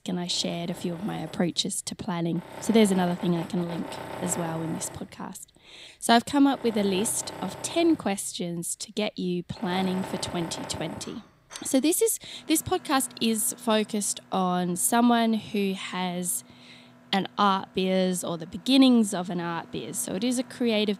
and I shared a few of my approaches to planning. So there's another thing I can link as well in this podcast. So I've come up with a list of 10 questions to get you planning for 2020 so this is this podcast is focused on someone who has an art beers or the beginnings of an art beers so it is a